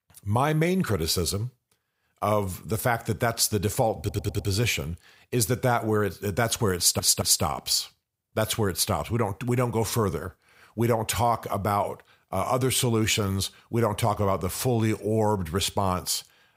my main criticism. Of the fact that that's the default position is that, that where it, that's where it stops. That's where it stops. We don't, we don't go further. We don't talk about uh, other solutions. We don't talk about the fully orbed response